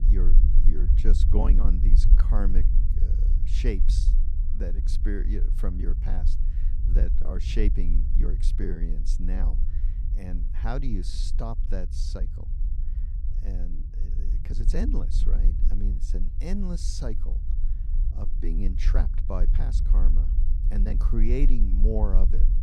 you're you're just going on these karmic uh, shapes that experience, you know, from your past that are shaping your experience now and how do you stop that cycle and because uh, it's endless right I mean it's an endless cycle of being entrapped by past karma and then creating more of it